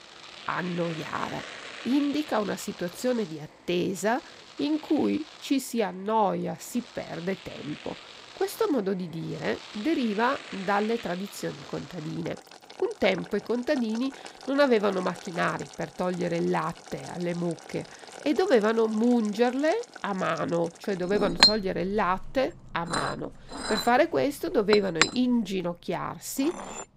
Annoiare indica una situazione di attesa in cui ci si annoia, si perde tempo. Questo modo di dire deriva dalle tradizioni contadine. Un tempo i contadini non avevano macchinari per togliere il latte alle mucche e dovevano mungerle a mano, cioè dovevano togliere il latte a mano. Per fare questo dovevano inginocchiarsi